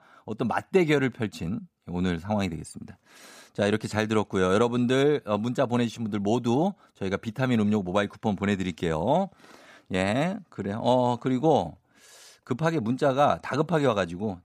어떤 맞대결을 펼친 오늘 상황이 되겠습니다. 자 이렇게 잘 들었고요. 여러분들 문자 보내주신 분들 모두 저희가 비타민 음료 모바일 쿠폰 보내드릴게요. 예 그래. 어 그리고 급하게 문자가 다 급하게 와가지고